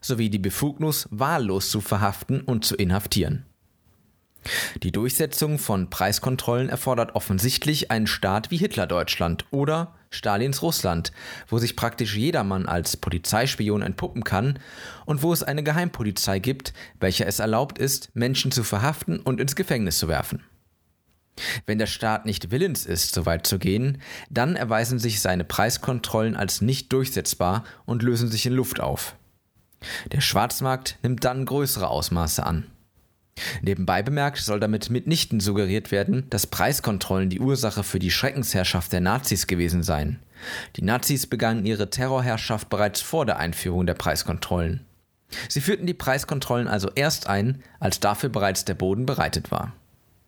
sowie die Befugnis, wahllos zu verhaften und zu inhaftieren. Die Durchsetzung von Preiskontrollen erfordert offensichtlich einen Staat wie Hitlerdeutschland oder Stalins Russland, wo sich praktisch jedermann als Polizeispion entpuppen kann und wo es eine Geheimpolizei gibt, welche es erlaubt ist, Menschen zu verhaften und ins Gefängnis zu werfen. Wenn der Staat nicht willens ist, so weit zu gehen, dann erweisen sich seine Preiskontrollen als nicht durchsetzbar und lösen sich in Luft auf. Der Schwarzmarkt nimmt dann größere Ausmaße an. Nebenbei bemerkt soll damit mitnichten suggeriert werden, dass Preiskontrollen die Ursache für die Schreckensherrschaft der Nazis gewesen seien. Die Nazis begannen ihre Terrorherrschaft bereits vor der Einführung der Preiskontrollen. Sie führten die Preiskontrollen also erst ein, als dafür bereits der Boden bereitet war.